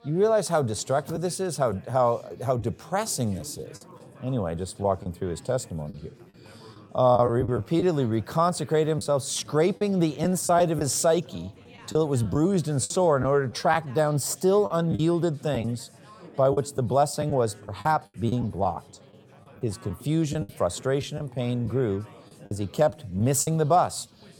You realize how destructive this is, how, how, how depressing this is. Anyway, just walking through his testimony here. Uh, he repeatedly reconsecrated himself scraping the inside of his psyche till it was bruised and sore in order to track down still unyielded things by which the blessing was perhaps being blocked. his confusion frustration and pain grew as he kept missing the bus